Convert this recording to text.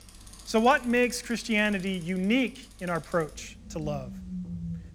So what makes Christianity unique in our approach to love?